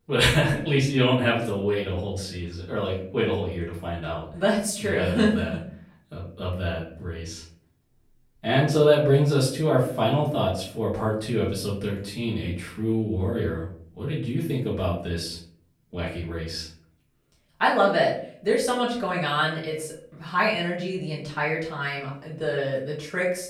but at least you don't have to wait a whole season or like wait a whole year to find out that's true the end of that of that race and so that brings us to our final thoughts for part 2 episode 13 a true warrior what did you think about this wacky race I love it. There's so much going on. It's high energy the entire time the the tricks